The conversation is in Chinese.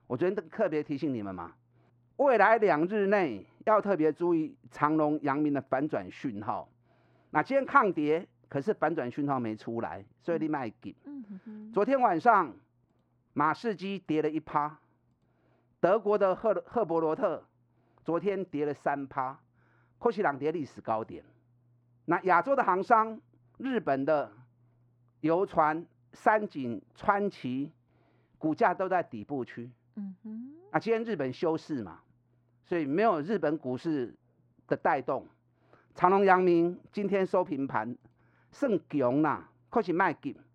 我昨天特别提醒你们嘛，未来两日内。要特别注意长隆、阳明的反转讯号。那今天抗跌，可是反转讯号没出来，所以你卖给。昨天晚上，马士基跌了一趴，德国的赫赫伯罗特昨天跌了三趴，柯西朗跌历史高点。那亚洲的航商，日本的游船三景、川崎股价都在底部区。嗯哼。那今天日本休市嘛。所以没有日本股市的带动，长隆、阳明今天收平盘，甚穷啦，可是卖劲